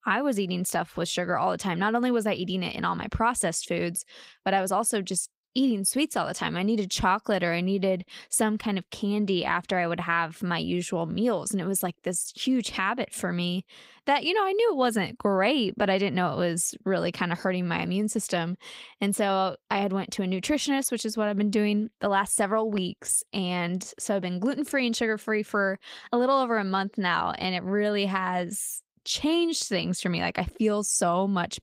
I was eating stuff with sugar all the time. Not only was I eating it in all my processed foods, but I was also just eating sweets all the time. I needed chocolate or I needed some kind of candy after I would have my usual meals and it was like this huge habit for me that you know I knew it wasn't great, but I didn't know it was really kind of hurting my immune system. And so I had went to a nutritionist, which is what I've been doing the last several weeks and so I've been gluten-free and sugar-free for a little over a month now and it really has changed things for me. Like I feel so much